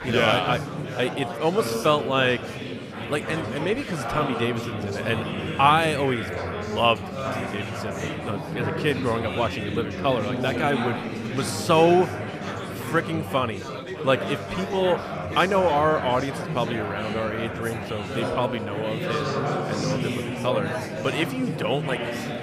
you know. Yeah. I, I, I it almost felt like, like, and, and maybe because Tommy Davidson's in it, and I always loved Tommy Davidson like, as a kid growing up watching In Living Color. Like that guy would was so freaking funny. Like if people, I know our audience is probably around our age range, so they probably know of him and know of In Living Color. But if you don't, like,